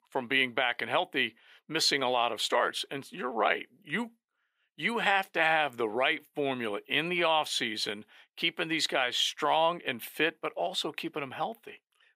from being back and healthy, missing a lot of starts. And you're right, you. You have to have the right formula in the off season, keeping these guys strong and fit but also keeping them healthy.